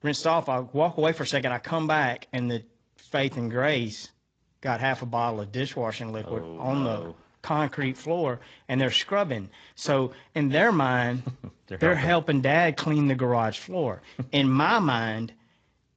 rinsed off. I walk away for a second. I come back, and the faith and grace got half a bottle of dishwashing liquid oh, on the. No concrete floor and they're scrubbing. So in their mind, they're, they're helping. helping dad clean the garage floor. In my mind,